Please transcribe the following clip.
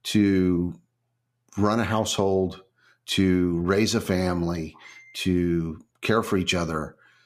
to run a household, to raise a family, to care for each other.